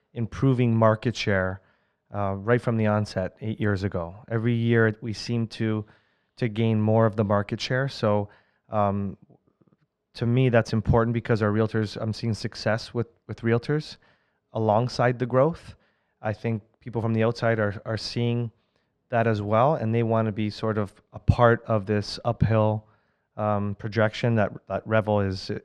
improving market share uh, right from the onset eight years ago every year we seem to to gain more of the market share so um to me that's important because our realtors i'm seeing success with with realtors alongside the growth i think people from the outside are, are seeing that as well and they want to be sort of a part of this uphill um, projection that that revel is